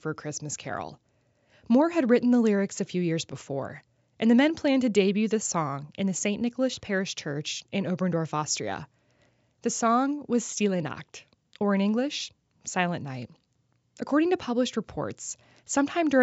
A Christmas Carol. Moore had written the lyrics a few years before, and the men planned to debut the song in the St. Nicholas Parish Church in Oberndorf, Austria. The song was Stille Nacht, or in English, Silent Night. According to published reports, sometime